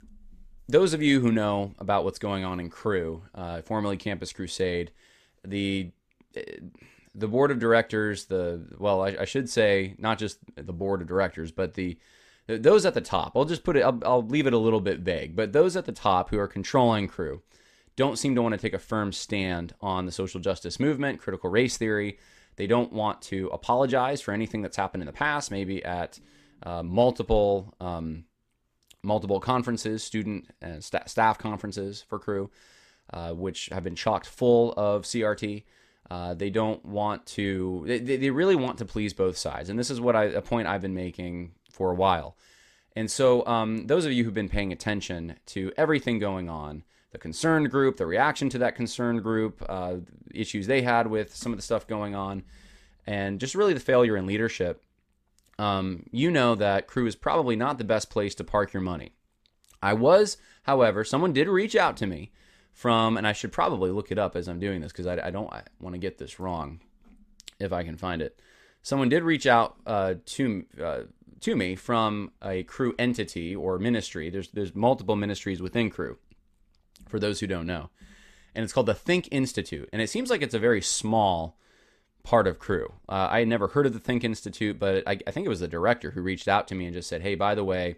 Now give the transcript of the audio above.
those of you who know about what's going on in Crew, uh, formerly Campus Crusade, the the board of directors, the well, I, I should say not just the board of directors, but the those at the top. I'll just put it. I'll, I'll leave it a little bit vague, but those at the top who are controlling Crew don't seem to want to take a firm stand on the social justice movement critical race theory they don't want to apologize for anything that's happened in the past maybe at uh, multiple um, multiple conferences student and st- staff conferences for crew uh, which have been chocked full of crt uh, they don't want to they, they really want to please both sides and this is what i a point i've been making for a while and so um, those of you who've been paying attention to everything going on the concerned group, the reaction to that concerned group, uh, issues they had with some of the stuff going on, and just really the failure in leadership. Um, you know that Crew is probably not the best place to park your money. I was, however, someone did reach out to me from, and I should probably look it up as I'm doing this because I, I don't I want to get this wrong. If I can find it, someone did reach out uh, to uh, to me from a Crew entity or ministry. There's there's multiple ministries within Crew. For those who don't know, and it's called the Think Institute, and it seems like it's a very small part of Crew. Uh, I had never heard of the Think Institute, but I, I think it was the director who reached out to me and just said, "Hey, by the way,